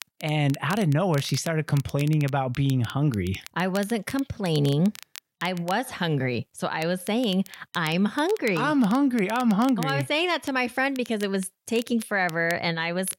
And out of nowhere, she started complaining about being hungry. I wasn't complaining. I was hungry. So I was saying, I'm hungry. I'm hungry. I'm hungry. I was saying that to my friend because it was taking forever. And I was